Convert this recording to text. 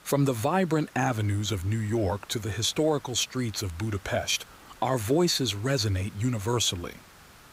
From the vibrant avenues of New York to the historical streets of Budapest, our voices resonate universally.